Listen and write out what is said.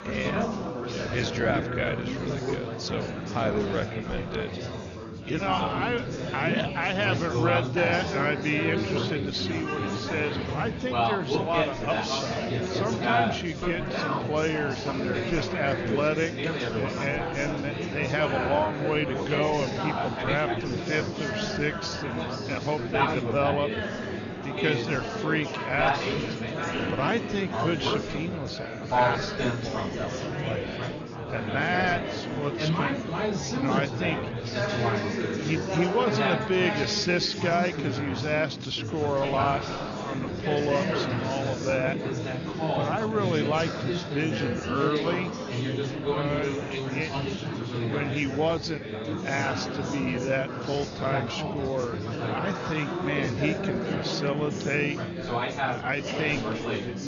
and, you know, his draft guide is really good. So highly recommend it. You know, though- I, I, I haven't read that, and I'd be interested to see what he says. But I think there's a lot of upside. Sometimes you get some players and they're just athletic and, and they have a long way to go and people draft them fifth or sixth and, and hope they yeah. develop because they're freak athletes. But I think Hood Shafino is a basketball player. And that's what's going to – you know, I think he, he, he wasn't a big assist guy because he was asked to score a lot on the pull-ups and all of that. But I really liked his vision early. Uh, it, when he wasn't asked to be that full time scorer, I think man, he can facilitate. I, I think